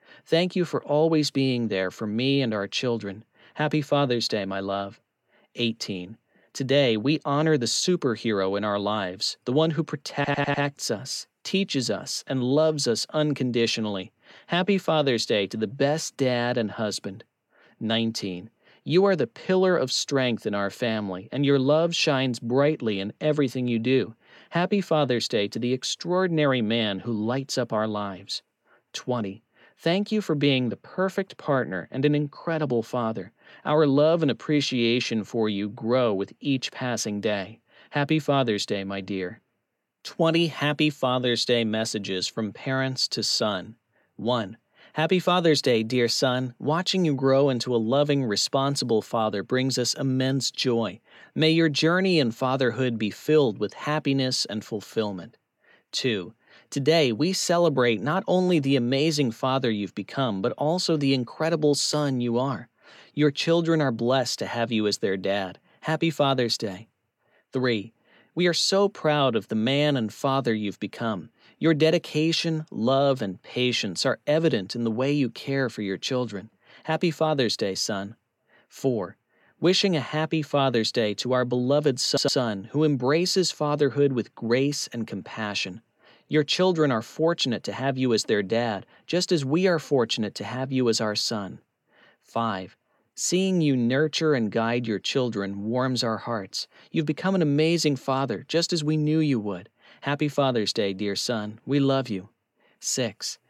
Thank you for always being there for me and our children. Happy Father's Day, my love. 18. Today, we honor the superhero in our lives, the one who protects us, teaches us, and loves us unconditionally. Happy Father's Day to the best dad and husband. 19. You are the pillar of strength in our family, and your love shines brightly in everything you do. Happy Father's Day to the extraordinary man who lights up our lives. 20. Thank you for being the perfect partner and an incredible father. Our love and appreciation for you grow with each passing day. Happy Father's Day, my dear. 20 Happy Father's Day messages from parents to son. 1. Happy Father's Day, dear son. Watching you grow into a loving, responsible father brings us immense joy. May your journey in fatherhood be filled with happiness and fulfillment. 2. Today, we celebrate not only the amazing father you've become, but also the incredible son you are. Your children are blessed to have you as their dad. Happy Father's Day. 3. We are so proud of the man and father you've become. Your dedication, love, and patience are evident in the way you care for your children. Happy Father's Day, son. 4. Wishing a happy Father's Day to our beloved son who embraces fatherhood with grace and compassion. Your children are fortunate to have you as their dad, just as we are fortunate to have you as our son. 5. Seeing you nurture and guide your children warms our hearts. You've become an amazing father, just as we knew you would. Happy Father's Day, dear son. We love you. 6.